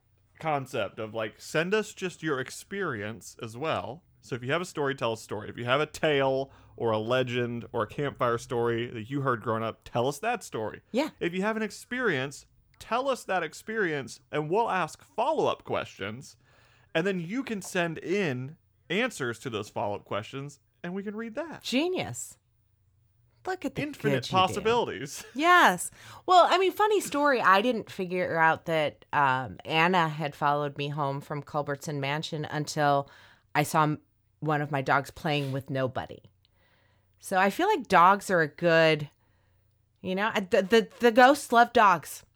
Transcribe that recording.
concept of like send us just your experience as well so if you have a story tell a story if you have a tale or a legend or a campfire story that you heard growing up tell us that story yeah if you have an experience tell us that experience and we'll ask follow-up questions and then you can send in answers to those follow up questions, and we can read that. Genius! Look at the infinite good possibilities. possibilities. Yes. Well, I mean, funny story. I didn't figure out that um, Anna had followed me home from Culbertson Mansion until I saw one of my dogs playing with nobody. So I feel like dogs are a good, you know, the the, the ghosts love dogs.